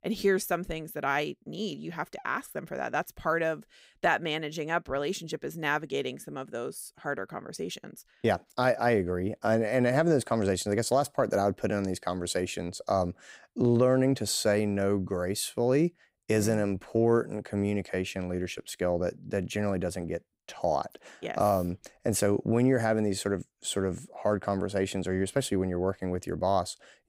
And here's some things that I need. You have to ask them for that. That's part of that managing up relationship is navigating some of those harder conversations. Yeah, I, I agree. And, and having those conversations, I guess the last part that I would put in on these conversations, um, learning to say no gracefully. Is an important communication leadership skill that, that generally doesn't get taught. Yes. Um, and so when you're having these sort of sort of hard conversations, or you're, especially when you're working with your boss,